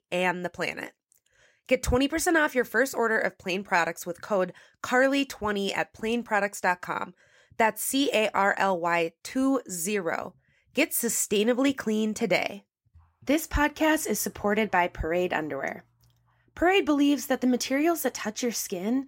and the planet get 20% off your first order of plain products with code carly20 at plainproducts.com that's carly20 get sustainably clean today this podcast is supported by parade underwear parade believes that the materials that touch your skin